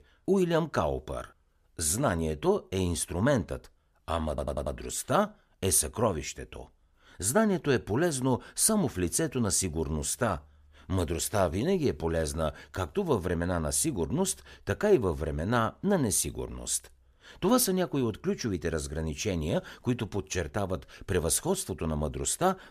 Уилям Каупър. Знанието е инструментът, а мъдростта е съкровището. Знанието е полезно само в лицето на сигурността. Мъдростта винаги е полезна, както във времена на сигурност, така и във времена на несигурност. Това са някои от ключовите разграничения, които подчертават превъзходството на мъдростта